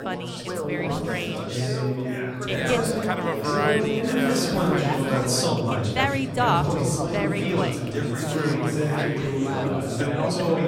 it's very strange it yeah, gets kind of a variety show type thing it gets very dark very quick it's true michael kane